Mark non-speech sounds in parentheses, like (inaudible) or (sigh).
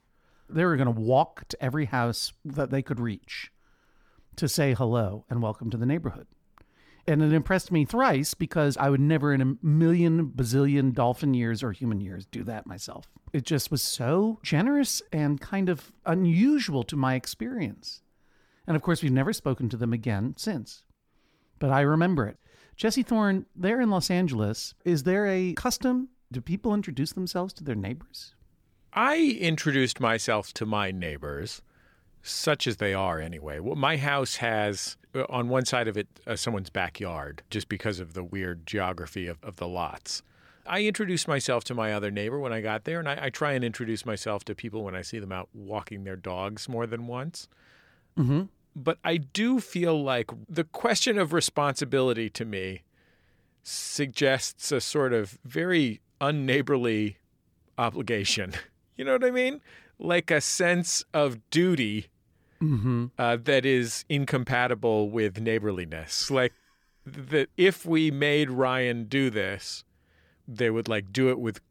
They were going to walk to every house that they could reach to say hello and welcome to the neighborhood. And it impressed me thrice because I would never in a million bazillion dolphin years or human years do that myself. It just was so generous and kind of unusual to my experience. And of course, we've never spoken to them again since. But I remember it. Jesse Thorne, there in Los Angeles, is there a custom? Do people introduce themselves to their neighbors? I introduced myself to my neighbors such as they are anyway. Well my house has on one side of it uh, someone's backyard, just because of the weird geography of, of the lots. I introduced myself to my other neighbor when I got there and I, I try and introduce myself to people when I see them out walking their dogs more than once. Mm-hmm. But I do feel like the question of responsibility to me suggests a sort of very unneighborly obligation. (laughs) you know what I mean? Like a sense of duty, Mm-hmm. Uh, that is incompatible with neighborliness like that if we made ryan do this they would like do it with